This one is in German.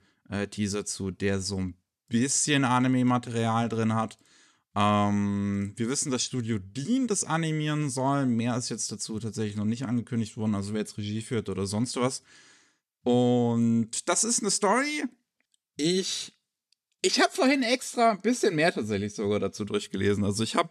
äh, Teaser zu, der so ein bisschen Anime-Material drin hat. Um, wir wissen, dass Studio Dean das animieren soll. Mehr ist jetzt dazu tatsächlich noch nicht angekündigt worden. Also wer jetzt Regie führt oder sonst was. Und das ist eine Story. Ich ich habe vorhin extra ein bisschen mehr tatsächlich sogar dazu durchgelesen. Also ich